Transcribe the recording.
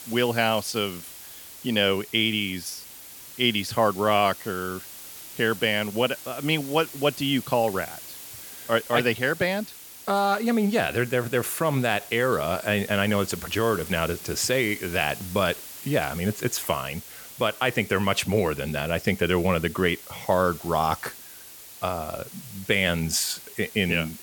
wheelhouse of you know eighties eighties hard rock or hairband. What I mean, what what do you call rat? Are are I, they hairband? Uh, I mean, yeah, they're they're they're from that era, and, and I know it's a pejorative now to, to say that, but yeah, I mean, it's it's fine. But I think they're much more than that. I think that they're one of the great hard rock, uh, bands in, yeah. in,